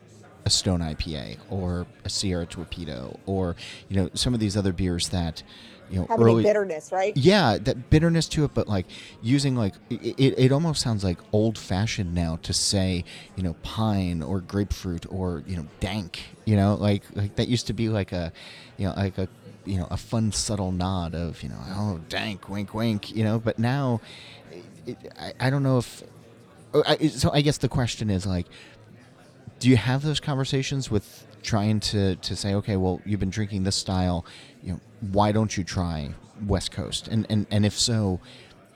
a stone ipa or a sierra torpedo or you know some of these other beers that you know probably bitterness right yeah that bitterness to it but like using like it, it, it almost sounds like old fashioned now to say you know pine or grapefruit or you know dank you know like like that used to be like a you know like a you know a fun subtle nod of you know oh dank wink wink you know but now it, it, I, I don't know if so i guess the question is like do you have those conversations with trying to, to say, okay, well, you've been drinking this style. You know, why don't you try West Coast? And, and, and if so,